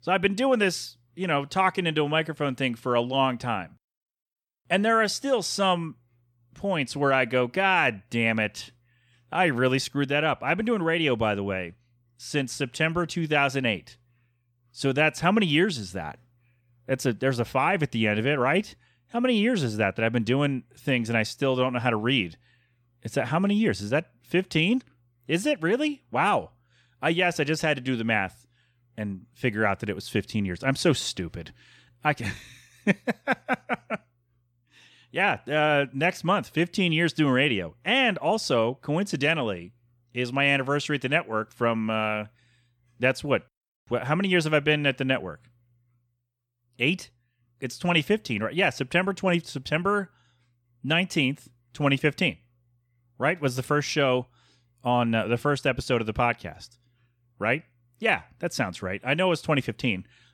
so i've been doing this you know talking into a microphone thing for a long time and there are still some points where I go God damn it I really screwed that up I've been doing radio by the way since September 2008 so that's how many years is that that's a there's a five at the end of it right how many years is that that I've been doing things and I still don't know how to read it's that how many years is that 15 is it really Wow I uh, yes I just had to do the math and figure out that it was 15 years I'm so stupid I can Yeah, uh, next month, 15 years doing radio. And also, coincidentally, is my anniversary at the network from uh, that's what? How many years have I been at the network? Eight? It's 2015, right? Yeah, September, 20, September 19th, 2015, right? Was the first show on uh, the first episode of the podcast, right? Yeah, that sounds right. I know it was